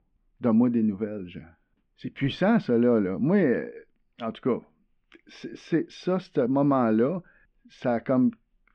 Donne-moi des nouvelles, genre. Je... C'est puissant, ça, là, là. Moi, en tout cas. C'est, c'est ça ce moment-là ça a comme